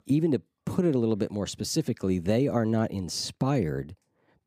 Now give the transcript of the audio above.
even to put it a little bit more specifically, they are not inspired